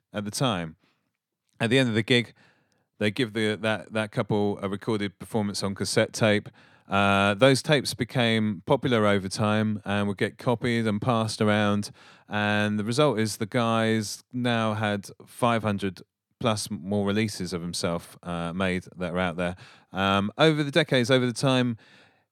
at the time. At the end of the gig, they give the, that that couple a recorded performance on cassette tape. Uh, those tapes became popular over time and would get copied and passed around and the result is the guy's now had 500 plus more releases of himself uh, made that are out there um, over the decades over the time